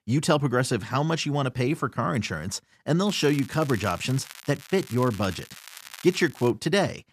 You tell Progressive how much you want to pay for car insurance, and they'll show you coverage options that fit your budget. Get your quote today